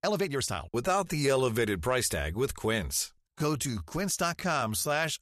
Elevate your style without the elevated price tag with Quince. Go to